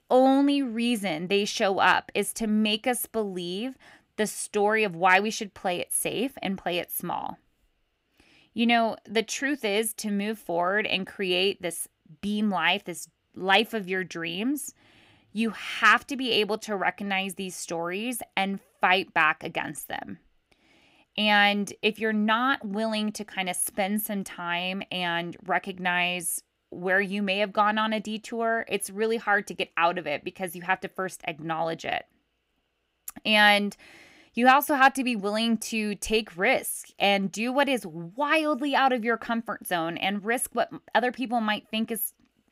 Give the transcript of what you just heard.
only reason they show up is to make us believe the story of why we should play it safe and play it small. You know, the truth is to move forward and create this beam life, this. Life of your dreams, you have to be able to recognize these stories and fight back against them. And if you're not willing to kind of spend some time and recognize where you may have gone on a detour, it's really hard to get out of it because you have to first acknowledge it. And you also have to be willing to take risks and do what is wildly out of your comfort zone and risk what other people might think is.